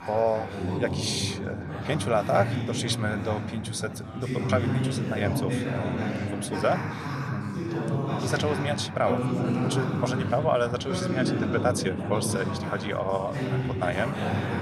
po jakichś pięciu latach doszliśmy do, pięciuset, do prawie 500 najemców w obsłudze. I zaczęło zmieniać się prawo, znaczy może nie prawo, ale zaczęły się zmieniać interpretacje w Polsce, jeśli chodzi o podnajem.